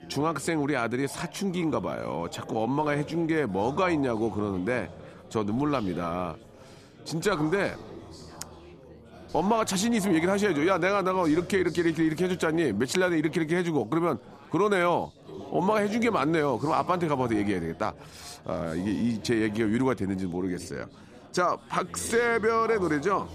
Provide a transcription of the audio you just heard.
중학생 우리 아들이 사춘기인가 봐요 자꾸 엄마가 해준 게 뭐가 있냐고 그러는데 저 눈물 납니다 진짜 근데 엄마가 자신 이 있으면 얘기를 하셔야죠. 야, 내가, 내가 이렇게, 이렇게, 이렇게, 이렇게 해줬잖니? 며칠 안에 이렇게, 이렇게 해주고. 그러면, 그러네요. 엄마가 해준 게 맞네요. 그럼 아빠한테 가봐서 얘기해야 되겠다. 아, 이게, 이제 얘기가 위로가 됐는지 모르겠어요. 자, 박세별의 노래죠.